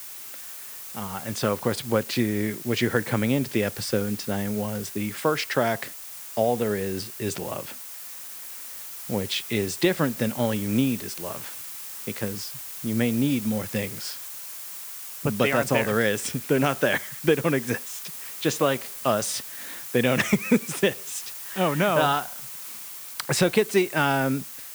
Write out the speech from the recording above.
and so, of course, what you what you heard coming into the episode tonight was the first track, "All There Is Is Love," which is different than "All You Need Is Love," because you may need more things but, but that's there. all there is they're not there they don't exist just like us they don't exist oh no uh, so kitsy um,